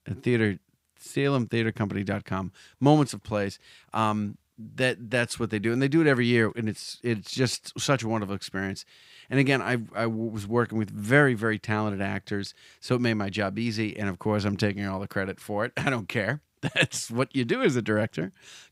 uh, theater, salemtheatercompany.com, theater salem theater moments of plays um, that that's what they do and they do it every year and it's it's just such a wonderful experience and again i i was working with very very talented actors so it made my job easy and of course i'm taking all the credit for it i don't care that's what you do as a director